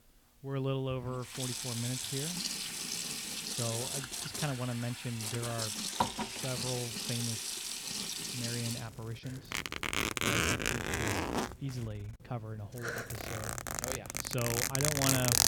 we're a little over 44 minutes here so i just kind of want to mention there are several famous marian apparitions that i think we could easily cover in a whole episode oh yeah so i don't want